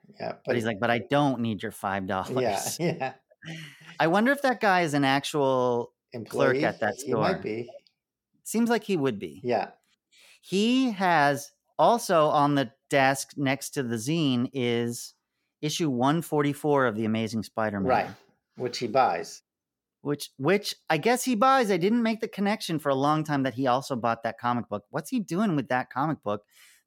Yeah. But, but he's he, like, but I don't need your five yeah, dollars. Yeah. I wonder if that guy is an actual Employee. clerk at that store. He might be. Seems like he would be. Yeah. He has also on the desk next to the zine is issue one forty four of the Amazing Spider-Man. Right. Which he buys. Which which I guess he buys. I didn't make the connection for a long time that he also bought that comic book. What's he doing with that comic book?